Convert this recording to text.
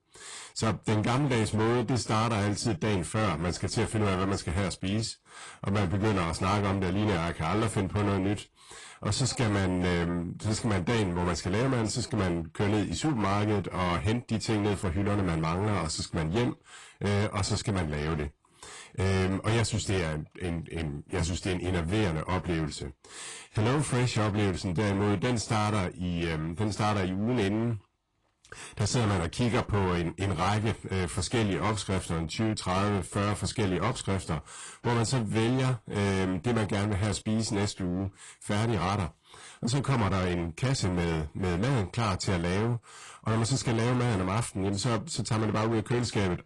Så den gammeldags måde, det starter altid dagen før, man skal til at finde ud af, hvad man skal have at spise, og man begynder at snakke om det alene, og jeg kan aldrig finde på noget nyt og så skal man øh, så skal man dagen hvor man skal lave man så skal man køre ned i supermarkedet og hente de ting ned fra hylderne, man mangler og så skal man hjem øh, og så skal man lave det øh, og jeg synes det er en, en jeg synes det er en innerverende oplevelse fresh oplevelsen derimod den starter i øh, den starter i ugen inden der sidder man og kigger på en, en række øh, forskellige opskrifter, en 20, 30, 40 forskellige opskrifter, hvor man så vælger øh, det, man gerne vil have at spise næste uge, færdigretter. Og så kommer der en kasse med, med maden klar til at lave, og når man så skal lave maden om aftenen, jamen så, så tager man det bare ud af køleskabet,